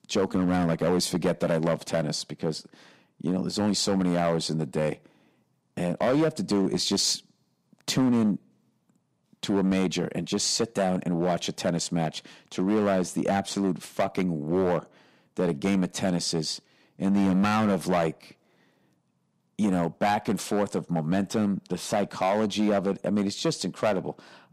joking around, like I always forget that I love tennis because. You know, there's only so many hours in the day. And all you have to do is just tune in to a major and just sit down and watch a tennis match to realize the absolute fucking war that a game of tennis is and the amount of, like, you know, back and forth of momentum, the psychology of it. I mean, it's just incredible.